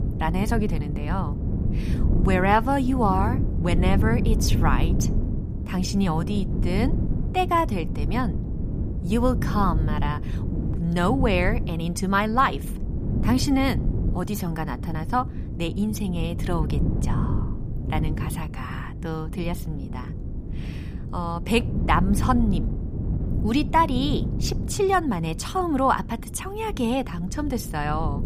라는 해석이 되는데요. Wherever you are, whenever it's right. 당신이 어디 있든 때가 될 때면, you will come out of nowhere and into my life. 당신은 어디선가 나타나서 내 인생에 들어오겠죠. 라는 가사가 또 들렸습니다. 어, 백남선님, 우리 딸이 17년 만에 처음으로 아파트 청약에 당첨됐어요.